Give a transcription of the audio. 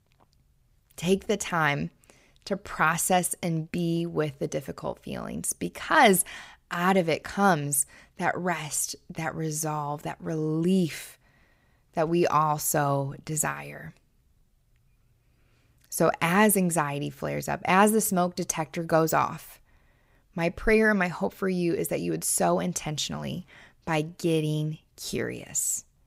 take the time to process and be with the difficult feelings because out of it comes that rest that resolve that relief that we also desire so as anxiety flares up as the smoke detector goes off my prayer and my hope for you is that you would so intentionally by getting curious